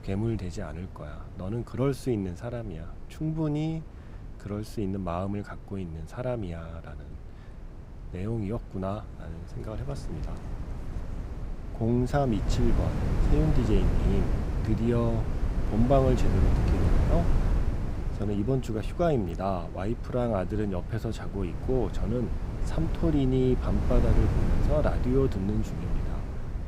괴물 되지 않을 거야 너는 그럴 수 있는 사람이야 충분히 그럴 수 있는 마음을 갖고 있는 사람이야 라는 내용이었구나 라는 생각을 해봤습니다 0327번 세윤디제이님 드디어 본방을 제대로 듣게 되네요 저는 이번 주가 휴가입니다. 와이프랑 아들은 옆에서 자고 있고 저는 삼토리니 밤바다를 보면서 라디오 듣는 중입니다.